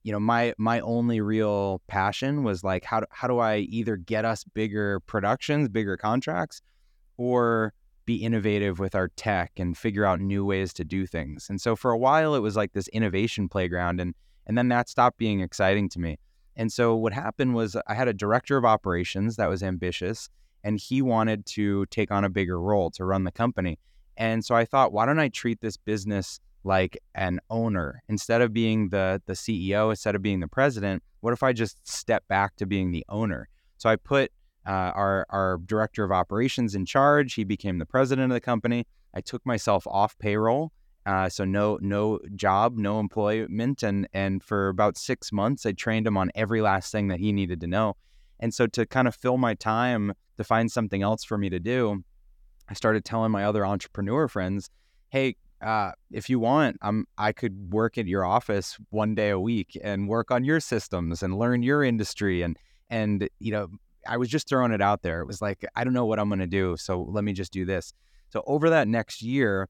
you know, my my only real passion was like, how do, how do I either get us bigger productions, bigger contracts or be innovative with our tech and figure out new ways to do things? And so for a while it was like this innovation playground and and then that stopped being exciting to me. And so what happened was I had a director of operations that was ambitious and he wanted to take on a bigger role to run the company. And so I thought, why don't I treat this business? Like an owner, instead of being the the CEO, instead of being the president, what if I just step back to being the owner? So I put uh, our our director of operations in charge. He became the president of the company. I took myself off payroll, uh, so no no job, no employment. And and for about six months, I trained him on every last thing that he needed to know. And so to kind of fill my time, to find something else for me to do, I started telling my other entrepreneur friends, hey. Uh, if you want, um, I could work at your office one day a week and work on your systems and learn your industry. and and you know, I was just throwing it out there. It was like, I don't know what I'm gonna do, so let me just do this. So over that next year,